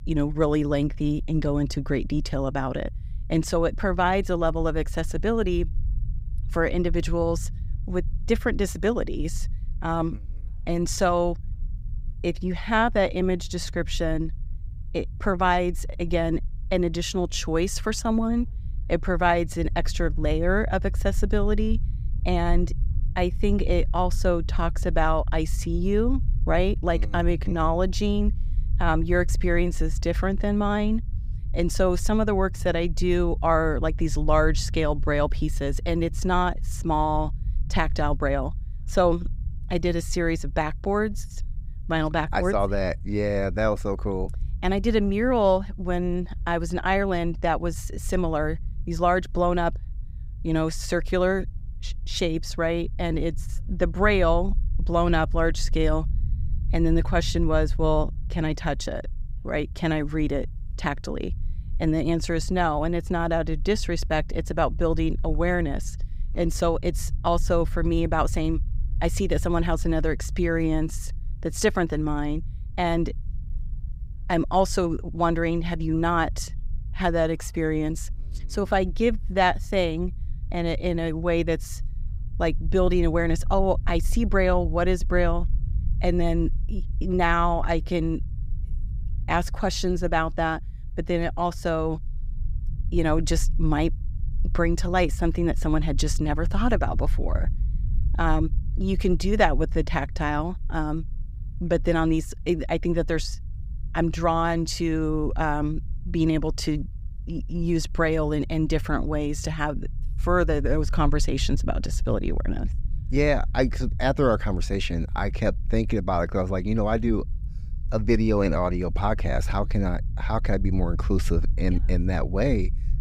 you know, really lengthy and go into great detail about it. And so it provides a level of accessibility for individuals with different disabilities. Um, and so if you have that image description, it provides, again, an additional choice for someone. It provides an extra layer of accessibility. And I think it also talks about, I see you, right? Like mm. I'm acknowledging um, your experience is different than mine. And so some of the works that I do are like these large scale braille pieces, and it's not small tactile braille. So I did a series of backboards, vinyl backboards. I saw that. Yeah, that was so cool. And I did a mural when I was in Ireland that was similar. These large blown up, you know, circular sh- shapes, right? And it's the braille blown up, large scale. And then the question was, well, can I touch it, right? Can I read it tactily? And the answer is no. And it's not out of disrespect, it's about building awareness. And so it's also for me about saying, I see that someone has another experience that's different than mine. And I'm also wondering, have you not? had that experience so if i give that thing and in a way that's like building awareness oh i see braille what is braille and then now i can ask questions about that but then it also you know just might bring to light something that someone had just never thought about before um you can do that with the tactile um but then on these i think that there's i'm drawn to um being able to use Braille in, in different ways to have further those conversations about disability awareness. Yeah, I cause after our conversation, I kept thinking about it because I was like, you know, I do a video and audio podcast. How can I? How can I be more inclusive in yeah. in that way?